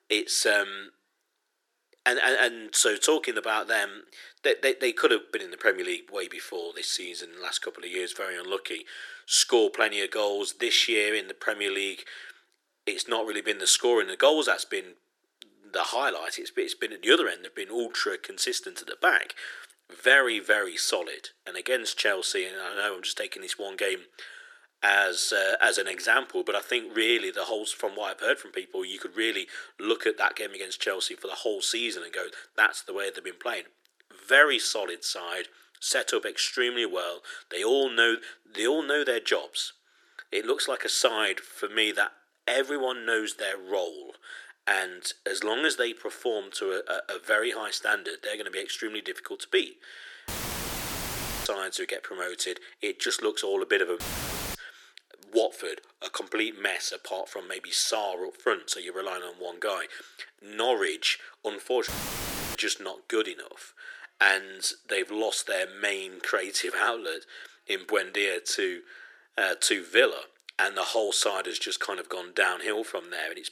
It's um, and and, and so talking about them, they, they they could have been in the Premier League way before this season, the last couple of years, very unlucky. Score plenty of goals this year in the Premier League. It's not really been the scoring the goals that's been the highlight. It's been, it's been at the other end. They've been ultra consistent at the back very very solid and against chelsea and i know i'm just taking this one game as uh, as an example but i think really the whole from what i've heard from people you could really look at that game against chelsea for the whole season and go that's the way they've been playing very solid side set up extremely well they all know they all know their jobs it looks like a side for me that everyone knows their role and as long as they perform to a, a very high standard, they're going to be extremely difficult to beat. sides who get promoted, it just looks all a bit of a Watford, a complete mess, apart from maybe SAR up front, so you're relying on one guy. Norwich, unfortunately they're just not good enough. And they've lost their main creative outlet in Buendia to, uh, to Villa. And the whole side has just kind of gone downhill from there, and it's